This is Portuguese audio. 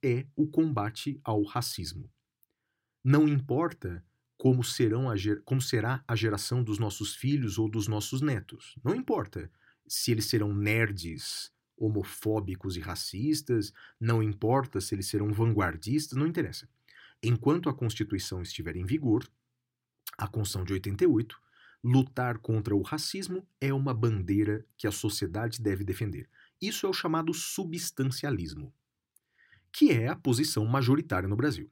é o combate ao racismo. Não importa como, serão a ger- como será a geração dos nossos filhos ou dos nossos netos. Não importa se eles serão nerds homofóbicos e racistas. Não importa se eles serão vanguardistas. Não interessa. Enquanto a Constituição estiver em vigor, a Constituição de 88, lutar contra o racismo é uma bandeira que a sociedade deve defender. Isso é o chamado substancialismo, que é a posição majoritária no Brasil.